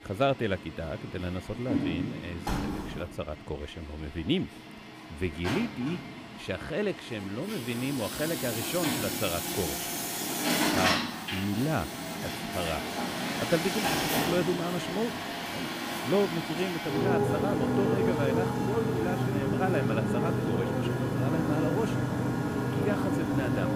חזרתי לכיתה כדי לנסות להבין איזה חלק של הצהרת כורש הם לא מבינים. וגיליתי שהחלק שהם לא מבינים הוא החלק הראשון של הצהרת כורש. המילה הצהרה. התלמידים שלי פשוט לא ידעו מה המשמעות. הם לא מכירים את המילה הצהרה מאותו רגע ואילך כל מילה שנאמרה להם על הצהרת כורש פשוט עברה להם על הראש. כי ככה זה בני אדם.